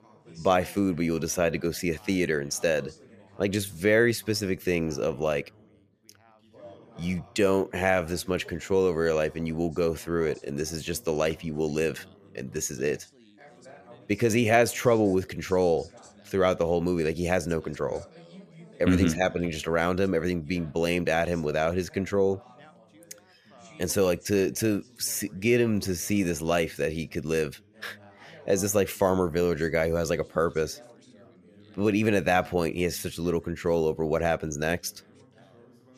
buy food but you will decide to go see a theater instead like just very specific things of like you don't have this much control over your life, and you will go through it. And this is just the life you will live, and this is it. Because he has trouble with control throughout the whole movie; like he has no control. Everything's mm-hmm. happening just around him. Everything being blamed at him without his control. And so, like to to get him to see this life that he could live as this like farmer villager guy who has like a purpose. But even at that point, he has such little control over what happens next